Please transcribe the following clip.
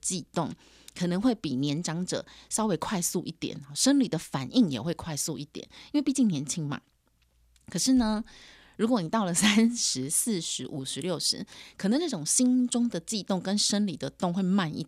悸动可能会比年长者稍微快速一点，生理的反应也会快速一点，因为毕竟年轻嘛。可是呢，如果你到了三十四十五十六十，可能那种心中的悸动跟生理的动会慢一